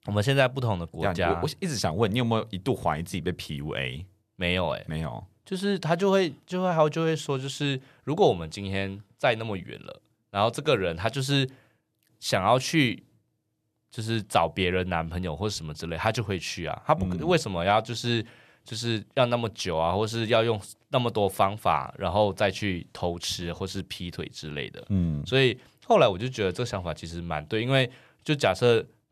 我们现在不同的国家，我,我一直想问你有没有一度怀疑自己被 PUA？没有哎、欸，没有。就是他就会就会还有就会说，就是如果我们今天在那么远了，然后这个人他就是想要去，就是找别人男朋友或者什么之类，他就会去啊。他不、嗯、为什么要就是。就是要那么久啊，或是要用那么多方法，然后再去偷吃或是劈腿之类的。嗯，所以后来我就觉得这个想法其实蛮对，因为就假设